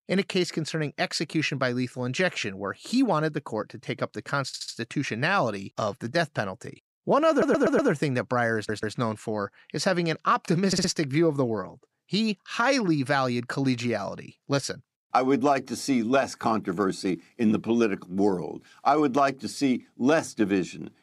in a case concerning execution by lethal injection, where he wanted the court to take up the constitutionality of the death penalty. One other thing that Breyer is known for is having an optimistic view of the world. He highly valued collegiality. Listen. I would like to see less controversy in the political world. I would like to see less division